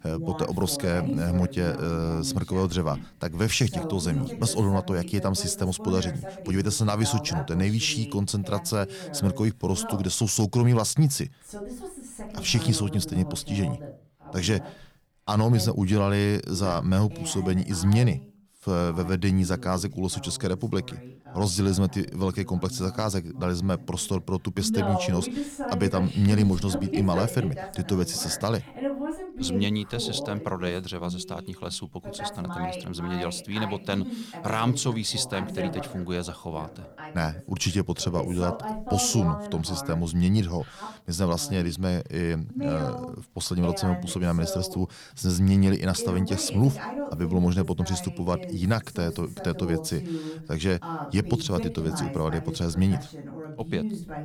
po té obrovské hmotě e, smrkového dřeva. Tak ve všech těchto zemích, bez ohledu na to, jaký je tam systém hospodaření, podívejte se na Vysočinu, to nejvyšší koncentrace smrkových porostů, kde jsou soukromí vlastníci. A všichni jsou tím stejně postiženi. Takže ano, my jsme udělali za mého působení i změny ve vedení zakázek úlosu České republiky. Rozdělili jsme ty velké komplexy zakázek, dali jsme prostor pro tu pěstební činnost, aby tam měly možnost být i malé firmy. Tyto věci se staly. Změníte systém prodeje dřeva ze státních lesů, pokud se stanete ministrem zemědělství, nebo ten rámcový systém, který teď funguje, zachováte? Ne, určitě je potřeba udělat posun v tom systému, změnit ho. My jsme vlastně, když jsme i e, v posledním roce působili na ministerstvu, jsme změnili i nastavení těch smluv aby bylo možné potom přistupovat jinak k této, k této věci. Takže je potřeba tyto věci upravovat, je potřeba změnit. Opět,